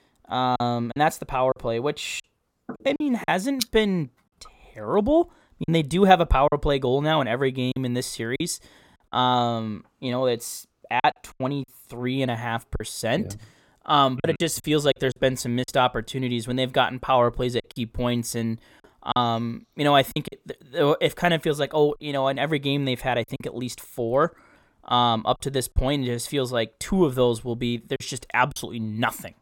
um, and that's the power play, which, I mean, hasn't been terrible. I mean, they do have a power play goal now in every game in this series. Um, you know, it's at 23.5%. Yeah. Um, but mm-hmm. it just feels like there's been some missed opportunities when they've gotten power plays at key points and. Um, you know, I think it—it it kind of feels like, oh, you know, in every game they've had, I think at least four. Um, up to this point, it just feels like two of those will be. There's just absolutely nothing.